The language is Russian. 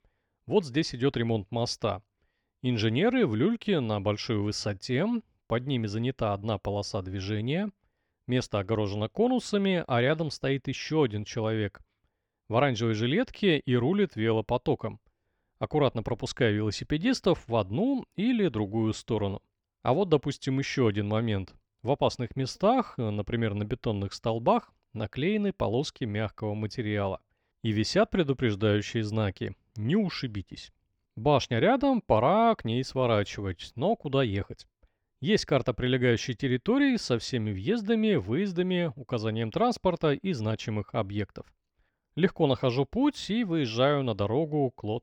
Вот здесь идет ремонт моста. Инженеры в люльке на большой высоте. Под ними занята одна полоса движения. Место огорожено конусами, а рядом стоит еще один человек. В оранжевой жилетке и рулит велопотоком. Аккуратно пропуская велосипедистов в одну или другую сторону. А вот, допустим, еще один момент. В опасных местах, например, на бетонных столбах, наклеены полоски мягкого материала. И висят предупреждающие знаки. Не ушибитесь. Башня рядом пора к ней сворачивать, но куда ехать? Есть карта прилегающей территории со всеми въездами, выездами, указанием транспорта и значимых объектов. Легко нахожу путь и выезжаю на дорогу